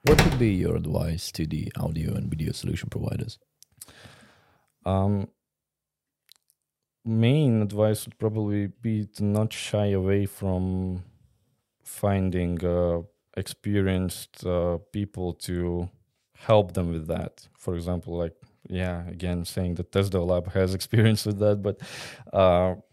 What would be your advice to the audio and video solution providers? Um, main advice would probably be to not shy away from finding uh, experienced uh, people to help them with that for example like yeah again saying that tesla lab has experience with that but